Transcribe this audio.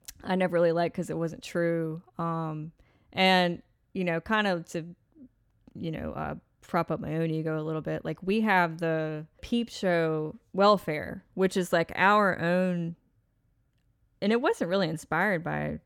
i never really liked because it wasn't true um and you know kind of to you know uh prop up my own ego a little bit like we have the peep show welfare which is like our own and it wasn't really inspired by